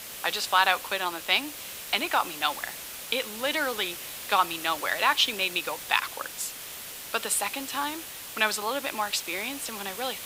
I just flat out quit on the thing and it got me nowhere. It literally got me nowhere. It actually made me go backwards. But the second time, when I was a little bit more experienced and when I really